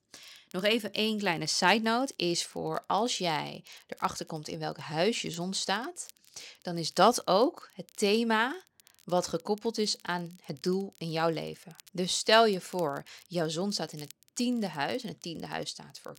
Nog even één kleine side note is voor als jij erachter komt in welk huis je zon staat, dan is dat ook het thema. Wat gekoppeld is aan het doel in jouw leven. Dus stel je voor, jouw zon staat in het tiende huis en het tiende huis staat voor